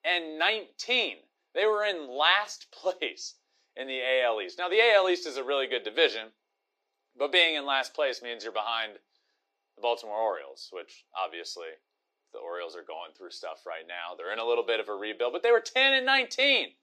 and 19. They were in last place in the AL East. Now the AL East is a really good division, but being in last place means you're behind the Baltimore Orioles, which obviously the Orioles are going through stuff right now. They're in a little bit of a rebuild, but they were 10 and 19,